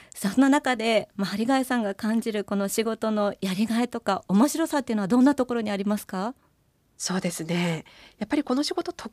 その中で、まあ、針谷さんが感じるこの仕事のやりがいとか面白さっていうのはどんなところにありますか？そうですね。やっぱりこの仕事特